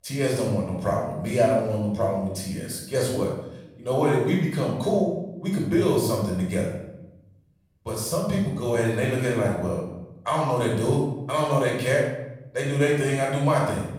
TS don't want no problem with me. I don't want no problem with TS. Guess what? You know what? If we become cool, we could build something together. But some people go at it and they look at it like, well, I don't know that dude. I don't know that cat. They do their thing. I do my thing.